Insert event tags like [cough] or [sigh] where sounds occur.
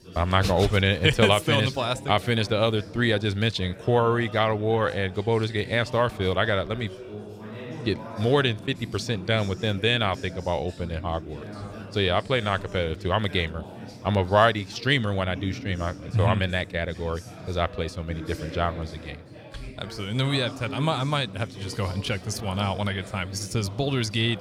I'm not gonna open it until [laughs] I finish. The I finish the other three I just mentioned: Quarry, God of War, and boulders Gate, and Starfield. I gotta let me get more than fifty percent done with them. Then I'll think about opening Hogwarts. So yeah, I play non-competitive too. I'm a gamer. I'm a variety streamer when I do stream. So mm-hmm. I'm in that category because I play so many different genres of game. Absolutely. And then we have Ted. I might, I might have to just go ahead and check this one out when I get time because it says Boulder's